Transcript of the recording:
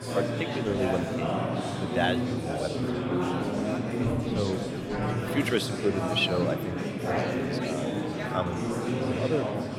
particularly when it came to the dazzling new weapons of world war i so the futurists included in the show i think as is uh, common in other